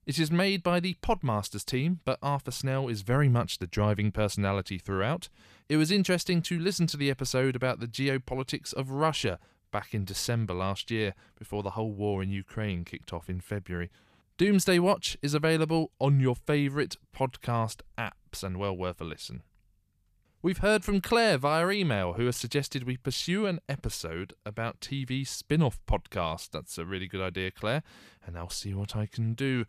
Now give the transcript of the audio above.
It is made by the Podmasters team, but Arthur Snell is very much the driving personality throughout. It was interesting to listen to the episode about the geopolitics of Russia back in December last year, before the whole war in Ukraine kicked off in February. Doomsday Watch is available on your favourite podcast apps and well worth a listen. We've heard from Claire via email, who has suggested we pursue an episode about TV spin-off podcasts. That's a really good idea, Claire, and I'll see what I can do.